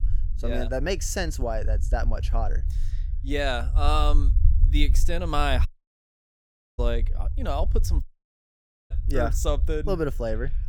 so yeah. I mean, that makes sense why that's that much hotter yeah um the extent of my hot like you know i'll put some hot or yeah something a little bit of flavor